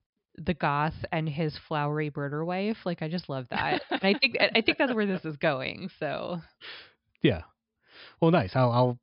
the goth and his flowery birder wife. Like, I just love that. and I think I think that's where this is going. So yeah. Well, nice. I'll, I'll